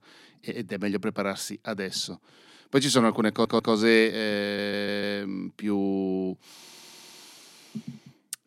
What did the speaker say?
ed è meglio prepararsi adesso poi ci sono alcune cose eh, più